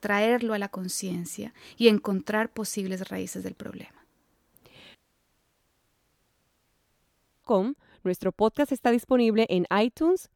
traerlo a la conciencia y encontrar posibles raíces del problema. lasdeldesahogo.com. Nuestro podcast está disponible en iTunes,